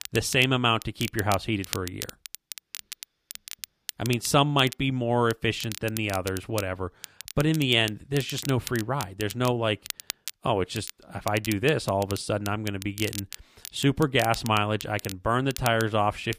the same amount to keep your house heated for a year. I mean, some might be more efficient than the others, whatever. But in the end, there's just no free ride. There's no like, oh, it's just if I do this, all of a sudden I'm going to be getting. Super gas mileage, I can burn the tires off